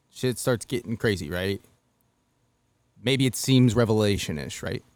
shit starts getting crazy right maybe it seems revelationish right